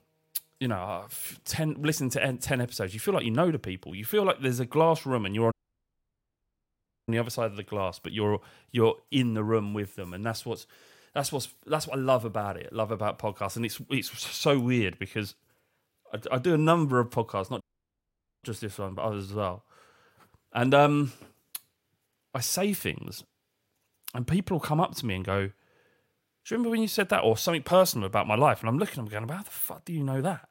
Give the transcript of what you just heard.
you know, 10, listen to ten episodes, you feel like you know the people. You feel like there's a glass room, and you're on the other side of the glass, but you're you're in the room with them, and that's what's that's what's, that's what I love about it. I love about podcasts, and it's it's so weird because I, I do a number of podcasts, not just this one, but others as well, and um I say things. And people will come up to me and go, Do you remember when you said that? Or something personal about my life. And I'm looking, I'm going, How the fuck do you know that?